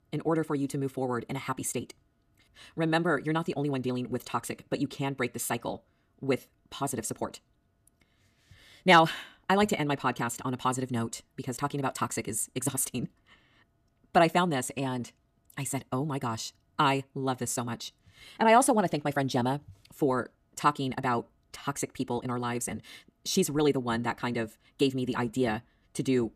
in order for you to move forward in a happy state. Remember, you're not the only one dealing with toxic, but you can break the cycle with positive support. Now, I like to end my podcast on a positive note because talking about toxic is exhausting. But I found this and I said, Oh my gosh, I love this so much. And I also want to thank my friend Gemma for. Talking about toxic people in our lives. And she's really the one that kind of gave me the idea to do